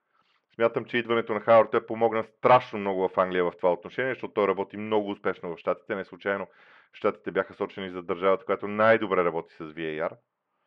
Смятам, че идването на Хаорто помогна страшно много в Англия в това отношение, защото той работи много успешно в щатите. Не случайно щатите бяха сочени за държавата, която най-добре работи с VAR.